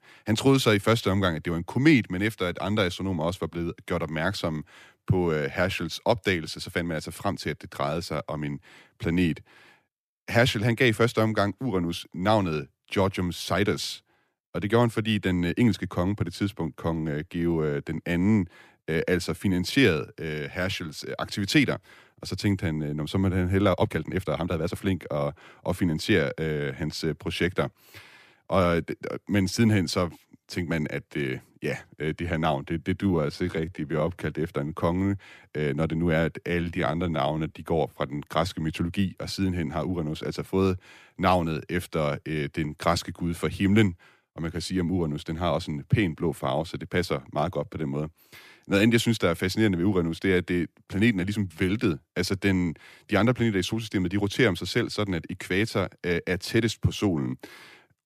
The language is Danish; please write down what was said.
Han troede så i første omgang, at det var en komet, men efter at andre astronomer også var blevet gjort opmærksomme på Herschels opdagelse, så fandt man altså frem til, at det drejede sig om en planet. Herschel han gav i første omgang Uranus navnet Georgium Sidus, og det gjorde han, fordi den engelske konge på det tidspunkt, kong gav den anden, Øh, altså finansieret øh, Herschels aktiviteter, Og så tænkte han, øh, så måtte han hellere opkalde den efter ham, der havde været så flink at, at finansiere øh, hans øh, projekter. Og, men sidenhen så tænkte man, at øh, ja, øh, det her navn, det, det du altså ikke rigtig vil opkalde efter en konge, øh, når det nu er, at alle de andre navne, de går fra den græske mytologi, og sidenhen har Uranus altså fået navnet efter øh, den græske gud for himlen. Og man kan sige, at Uranus den har også en pæn blå farve, så det passer meget godt på den måde. Noget andet, jeg synes, der er fascinerende ved Uranus, det er, at planeten er ligesom væltet. Altså den, de andre planeter i solsystemet, de roterer om sig selv, sådan at ekvator er, er tættest på solen.